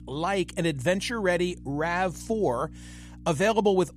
like an adventure ready RAV4. Available with